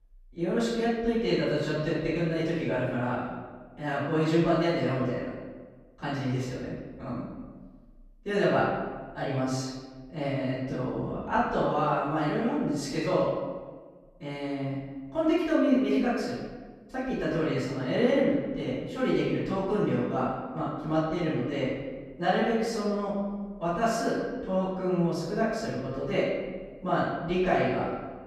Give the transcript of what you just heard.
よろしくやっといてだとちゃんとやってくんない時があるからかこういう順番でやるんだよみたいな感じですよね。うん。っていうのがあります。えっ、ー、とあとはいろいろあるんですけど、えー、コン根トと短くするさっき言った通りでその LLM って処理できるトークン量が、まあ、決まっているのでなるべくその渡すトークンを少なくすることで、まあ、理解が